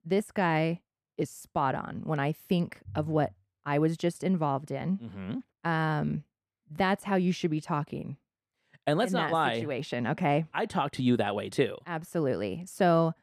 this guy is spot on when i think of what i was just involved in mm-hmm. um that's how you should be talking and let's in not that lie. situation okay i talk to you that way too absolutely so